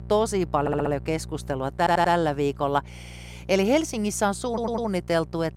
tosi paljon keskustelua tällä viikolla. Eli Helsingissä on suunniteltu,